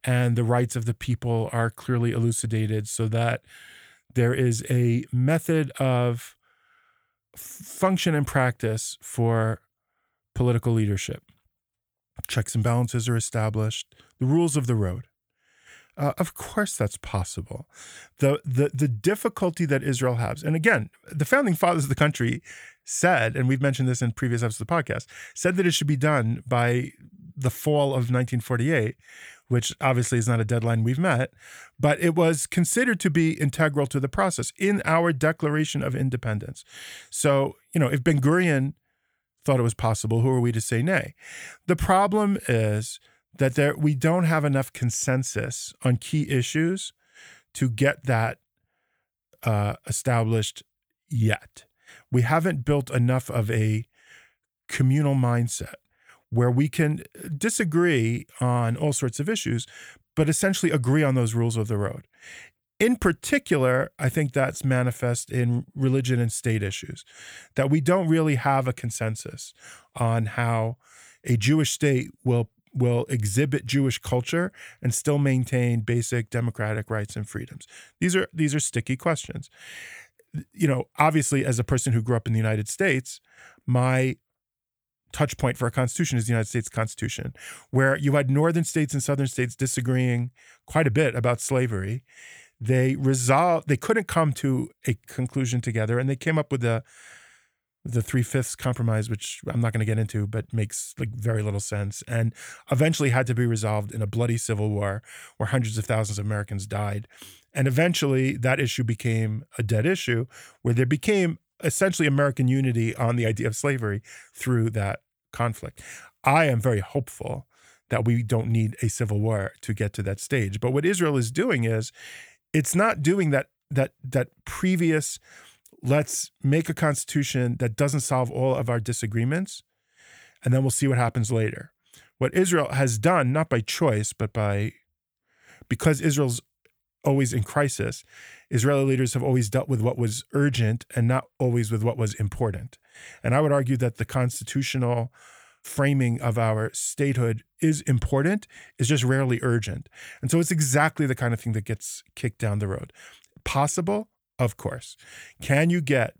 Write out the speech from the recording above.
and the rights of the people are clearly elucidated so that there is a method of function and practice for political leadership. Checks and balances are established. The rules of the road. Uh, of course, that's possible. The, the The difficulty that Israel has, and again, the founding fathers of the country said, and we've mentioned this in previous episodes of the podcast, said that it should be done by the fall of 1948, which obviously is not a deadline we've met, but it was considered to be integral to the process in our declaration of independence. So you know, if Ben Gurion. Thought it was possible, who are we to say nay? The problem is that there, we don't have enough consensus on key issues to get that uh, established yet. We haven't built enough of a communal mindset where we can disagree on all sorts of issues, but essentially agree on those rules of the road. In particular, I think that's manifest in religion and state issues, that we don't really have a consensus on how a Jewish state will, will exhibit Jewish culture and still maintain basic democratic rights and freedoms. These are these are sticky questions. You know, obviously, as a person who grew up in the United States, my touch point for a constitution is the United States Constitution, where you had northern states and southern states disagreeing quite a bit about slavery. They resolved, they couldn't come to a conclusion together. And they came up with the, the three-fifths compromise, which I'm not going to get into, but makes like very little sense. And eventually had to be resolved in a bloody civil war where hundreds of thousands of Americans died. And eventually that issue became a dead issue where there became essentially American unity on the idea of slavery through that conflict. I am very hopeful that we don't need a civil war to get to that stage. But what Israel is doing is it's not doing that, that, that previous, let's make a constitution that doesn't solve all of our disagreements, and then we'll see what happens later. What Israel has done, not by choice, but by because Israel's always in crisis, Israeli leaders have always dealt with what was urgent and not always with what was important. And I would argue that the constitutional framing of our statehood is important is just rarely urgent and so it's exactly the kind of thing that gets kicked down the road possible of course can you get